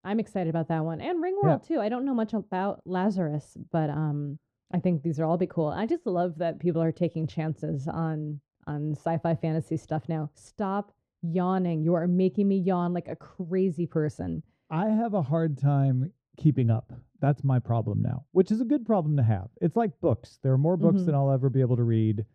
i'm excited about that one and ringworld yeah. too i don't know much about lazarus but um i think these are all be cool i just love that people are taking chances on on sci-fi fantasy stuff now stop yawning you are making me yawn like a crazy person i have a hard time keeping up that's my problem now which is a good problem to have it's like books there are more books mm-hmm. than i'll ever be able to read